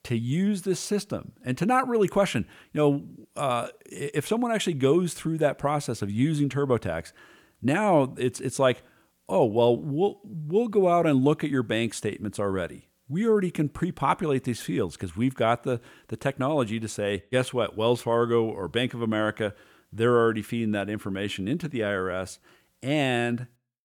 to use this system and to not really question you know uh, if someone actually goes through that process of using turbotax, now it's it's like. Oh well, we'll we'll go out and look at your bank statements already. We already can pre-populate these fields because we've got the the technology to say, guess what? Wells Fargo or Bank of America, they're already feeding that information into the IRS, and